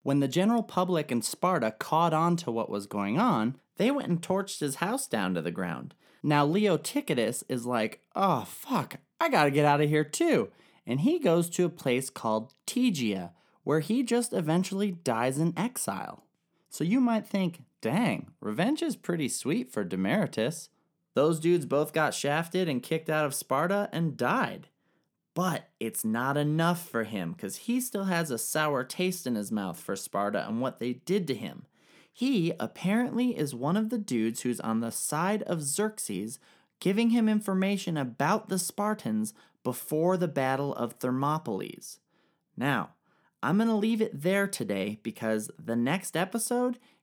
When the general public in Sparta caught on to what was going on, they went and torched his house down to the ground. Now, Leo Ticetus is like, oh, fuck, I got to get out of here too. And he goes to a place called Tegia, where he just eventually dies in exile. So you might think, Dang, revenge is pretty sweet for Demeritus. Those dudes both got shafted and kicked out of Sparta and died. But it's not enough for him, because he still has a sour taste in his mouth for Sparta and what they did to him. He apparently is one of the dudes who's on the side of Xerxes, giving him information about the Spartans before the Battle of Thermopylae. Now, I'm going to leave it there today because the next episode